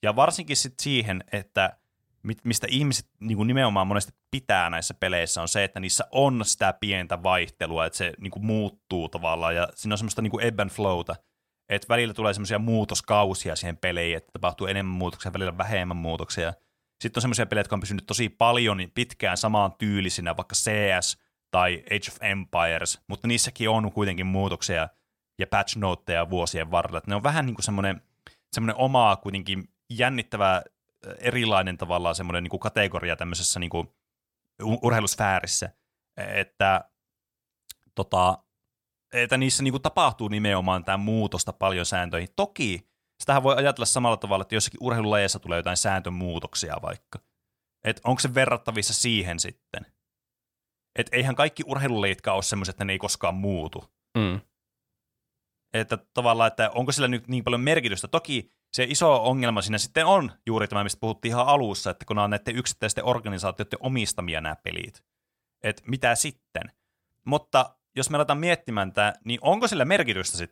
Ja varsinkin sit siihen, että mistä ihmiset niin kuin nimenomaan monesti pitää näissä peleissä, on se, että niissä on sitä pientä vaihtelua, että se niin kuin muuttuu tavallaan, ja siinä on semmoista niin kuin ebb and flowta, että välillä tulee semmoisia muutoskausia siihen peleihin, että tapahtuu enemmän muutoksia, välillä vähemmän muutoksia. Sitten on semmoisia pelejä, jotka on pysynyt tosi paljon pitkään samaan tyylisinä, vaikka CS tai Age of Empires, mutta niissäkin on kuitenkin muutoksia ja patchnoteja vuosien varrella. Et ne on vähän niin kuin semmoinen, semmoinen omaa kuitenkin jännittävä erilainen tavallaan semmoinen niinku kategoria tämmöisessä niinku urheilusfäärissä, että, tota, että niissä niinku tapahtuu nimenomaan tämä muutosta paljon sääntöihin. Toki sitä voi ajatella samalla tavalla, että jossakin urheilulajeessa tulee jotain sääntömuutoksia vaikka. Et onko se verrattavissa siihen sitten? Että eihän kaikki urheilulajitkaan ole semmoiset, että ne ei koskaan muutu. Mm. Että tavallaan, että onko sillä nyt niin paljon merkitystä. Toki se iso ongelma siinä sitten on juuri tämä, mistä puhuttiin ihan alussa, että kun on näiden yksittäisten organisaatioiden omistamia nämä pelit. Että mitä sitten? Mutta jos me aletaan miettimään tämä, niin onko sillä merkitystä